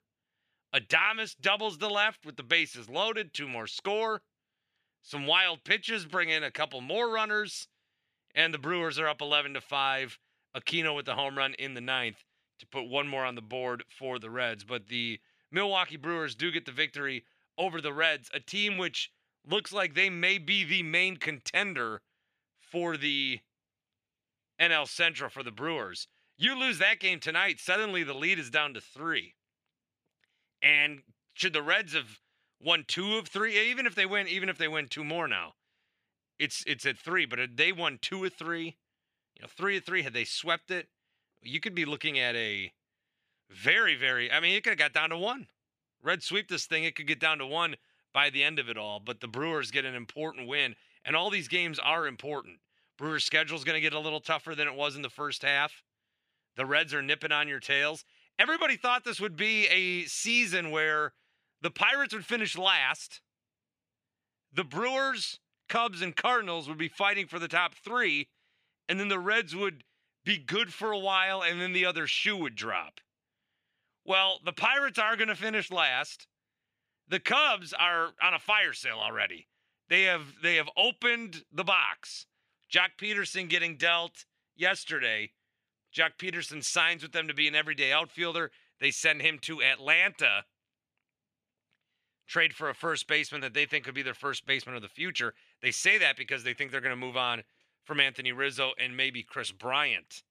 Adamas doubles the left with the bases loaded. Two more score. Some wild pitches bring in a couple more runners and the Brewers are up 11 5. Aquino with the home run in the ninth to put one more on the board for the Reds. But the Milwaukee Brewers do get the victory. Over the Reds, a team which looks like they may be the main contender for the NL Central for the Brewers. You lose that game tonight, suddenly the lead is down to three. And should the Reds have won two of three? Even if they win, even if they went two more now, it's it's at three, but had they won two of three, you know, three of three. Had they swept it? You could be looking at a very, very I mean, it could have got down to one. Red sweep this thing, it could get down to one by the end of it all, but the Brewers get an important win, and all these games are important. Brewers schedule's going to get a little tougher than it was in the first half. The Reds are nipping on your tails. Everybody thought this would be a season where the Pirates would finish last. The Brewers, Cubs and Cardinals would be fighting for the top three, and then the Reds would be good for a while, and then the other shoe would drop. Well, the Pirates are going to finish last. The Cubs are on a fire sale already. They have they have opened the box. Jack Peterson getting dealt yesterday. Jack Peterson signs with them to be an everyday outfielder. They send him to Atlanta. Trade for a first baseman that they think could be their first baseman of the future. They say that because they think they're going to move on from Anthony Rizzo and maybe Chris Bryant